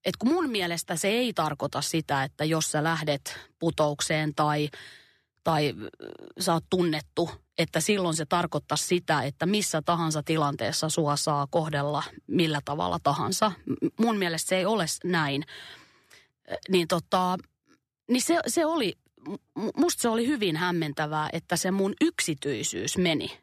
että kun mun mielestä se ei tarkoita sitä, että jos sä lähdet putoukseen tai, tai sä oot tunnettu, että silloin se tarkoittaa sitä, että missä tahansa tilanteessa sua saa kohdella millä tavalla tahansa. Mun mielestä se ei ole näin. Niin, tota, niin se, se oli Musta se oli hyvin hämmentävää, että se mun yksityisyys meni.